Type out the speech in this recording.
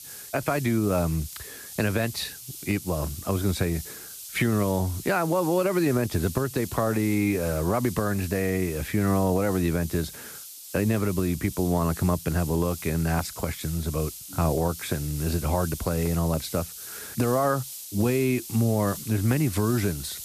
If I do um, an event, it, well, I was going to say funeral yeah whatever the event is a birthday party a Robbie Burns day a funeral whatever the event is inevitably people want to come up and have a look and ask questions about how it works and is it hard to play and all that stuff there are way more there's many versions